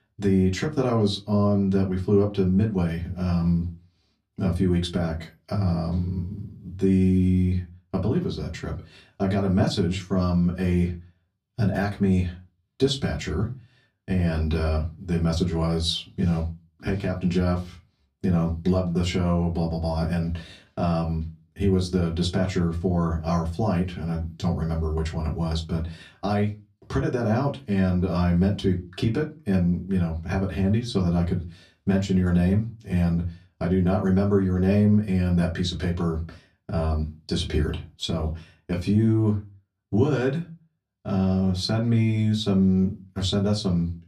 the trip that i was on that we flew up to midway um, a few weeks back um, the i believe it was that trip i got a message from a an acme dispatcher and uh, the message was you know hey captain jeff you know love the show blah blah blah and um, he was the dispatcher for our flight and i don't remember which one it was but i printed that out and I meant to keep it and you know have it handy so that I could mention your name and I do not remember your name and that piece of paper um, disappeared. So if you would uh, send me some or send us some